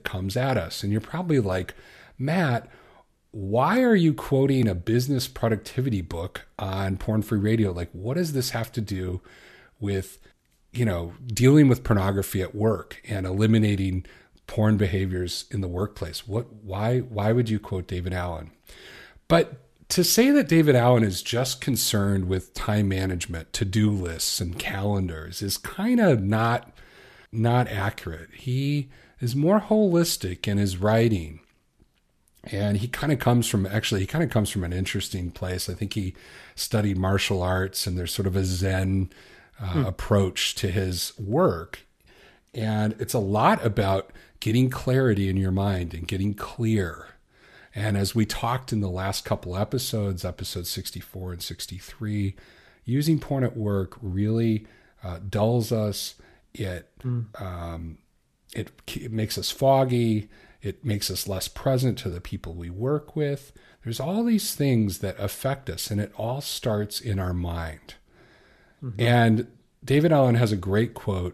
comes at us. And you're probably like, "Matt, why are you quoting a business productivity book on Porn Free Radio? Like, what does this have to do with, you know, dealing with pornography at work and eliminating porn behaviors in the workplace what why why would you quote david allen but to say that david allen is just concerned with time management to-do lists and calendars is kind of not not accurate he is more holistic in his writing and he kind of comes from actually he kind of comes from an interesting place i think he studied martial arts and there's sort of a zen uh, hmm. approach to his work and it's a lot about Getting clarity in your mind and getting clear, and as we talked in the last couple episodes, episodes sixty four and sixty three, using porn at work really uh, dulls us. It, mm-hmm. um, it it makes us foggy. It makes us less present to the people we work with. There's all these things that affect us, and it all starts in our mind. Mm-hmm. and David Allen has a great